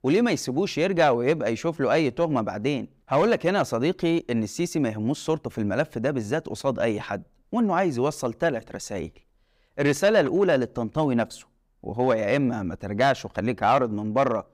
وليه ما يسيبوش يرجع ويبقى يشوف له اي تهمه بعدين؟ هقول لك هنا يا صديقي ان السيسي ما يهموش صورته في الملف ده بالذات قصاد اي حد وانه عايز يوصل ثلاث رسايل. الرساله الاولى للطنطاوي نفسه. وهو يا اما ما ترجعش وخليك عارض من